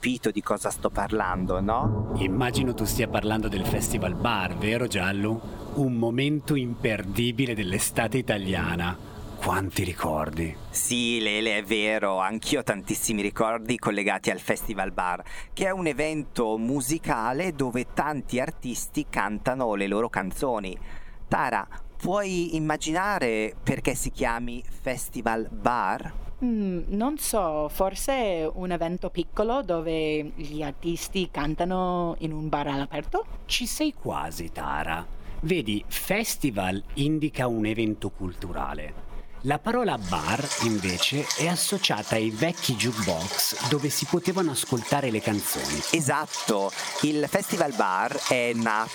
di cosa sto parlando, no? Immagino tu stia parlando del Festival Bar, vero, Giallo? Un momento imperdibile dell'estate italiana. Quanti ricordi! Sì, Lele, è vero. Anch'io ho tantissimi ricordi collegati al Festival Bar, che è un evento musicale dove tanti artisti cantano le loro canzoni. Tara... Puoi immaginare perché si chiami Festival Bar? Mm, non so, forse un evento piccolo dove gli artisti cantano in un bar all'aperto? Ci sei quasi, Tara. Vedi, Festival indica un evento culturale. La parola bar invece è associata ai vecchi jukebox dove si potevano ascoltare le canzoni. Esatto, il Festival Bar è